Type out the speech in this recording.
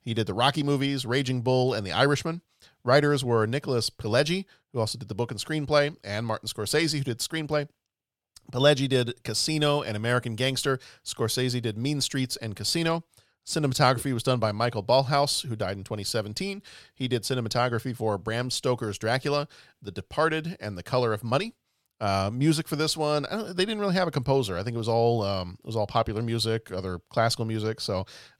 He did the Rocky movies, Raging Bull, and The Irishman. Writers were Nicholas Pileggi, who also did the book and screenplay, and Martin Scorsese, who did screenplay. Pileggi did Casino and American Gangster. Scorsese did Mean Streets and Casino. Cinematography was done by Michael Ballhaus, who died in 2017. He did cinematography for Bram Stoker's Dracula, The Departed, and The Color of Money. Uh, music for this one, I don't, they didn't really have a composer. I think it was all um, it was all popular music, other classical music. So uh,